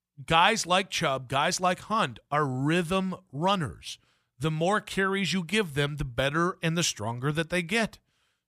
guys like Chubb, guys like Hunt, are rhythm runners. The more carries you give them, the better and the stronger that they get.